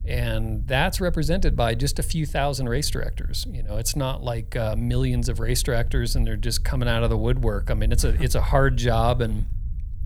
and that's represented by just a few thousand race directors. You know, it's not like uh, millions of race directors, and they're just coming out of the woodwork. I mean, it's a it's a hard job, and